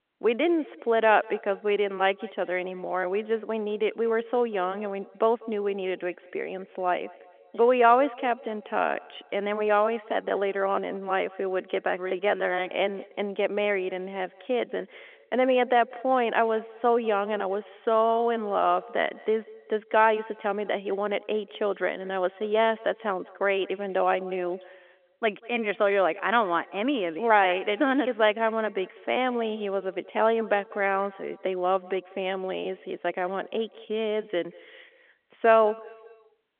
we didn't split up because we didn't like each other anymore. We just we needed we were so young and we both knew we needed to experience life. But we always kept in touch and then we always said that later on in life we would get back Reconnect. together and and get married and have kids and, and I mean at that point I was so young and I was so in love that this this guy used to tell me that he wanted eight children and I would say, Yes, that sounds great, even though I knew Like in your soul, you're like, I don't want any of these Right. It's He's like, I want a big family. He was of Italian background, so he, they love big families. He's like, I want eight kids and so